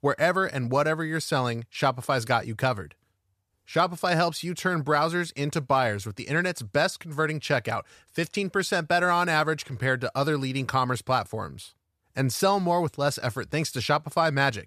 wherever and whatever you're selling, Shopify's got you covered. Shopify helps you turn browsers into buyers with the internet's best converting checkout, 15% better on average compared to other leading commerce platforms. And sell more with less effort thanks to Shopify